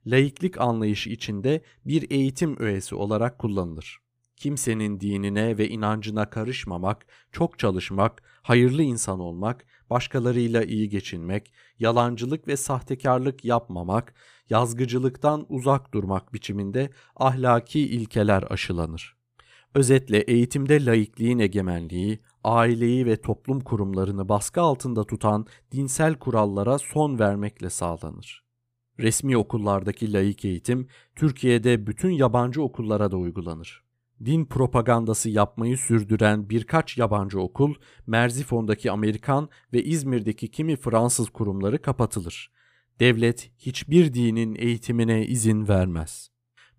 laiklik anlayışı içinde bir eğitim öğesi olarak kullanılır. Kimsenin dinine ve inancına karışmamak, çok çalışmak, hayırlı insan olmak, başkalarıyla iyi geçinmek, yalancılık ve sahtekarlık yapmamak, yazgıcılıktan uzak durmak biçiminde ahlaki ilkeler aşılanır. Özetle eğitimde laikliğin egemenliği, aileyi ve toplum kurumlarını baskı altında tutan dinsel kurallara son vermekle sağlanır. Resmi okullardaki laik eğitim Türkiye'de bütün yabancı okullara da uygulanır din propagandası yapmayı sürdüren birkaç yabancı okul, Merzifon'daki Amerikan ve İzmir'deki kimi Fransız kurumları kapatılır. Devlet hiçbir dinin eğitimine izin vermez.